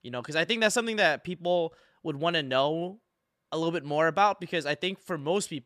you know? Because I think that's something that people would want to know a little bit more about. Because I think for most